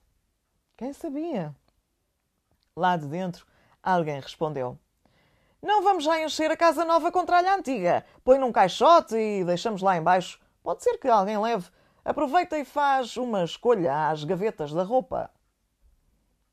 Quem sabia? Lá de dentro alguém respondeu: Não vamos já encher a casa nova com tralha antiga. Põe num caixote e deixamos lá embaixo. Pode ser que alguém leve. Aproveita e faz uma escolha às gavetas da roupa.